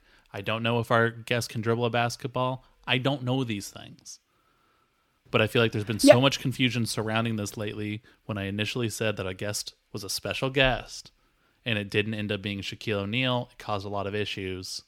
I don't know if our guest can dribble a basketball. I don't know these things, but I feel like there's been yep. so much confusion surrounding this lately. When I initially said that a guest was a special guest, and it didn't end up being Shaquille O'Neal, it caused a lot of issues.